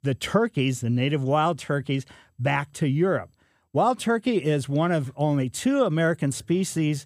the turkeys, the native wild turkeys, back to Europe. Wild turkey is one of only two American species